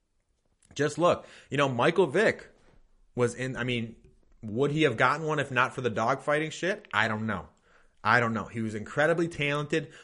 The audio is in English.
Just look. You know, Michael Vick was in. I mean, would he have gotten one if not for the dogfighting shit? I don't know. I don't know. He was incredibly talented.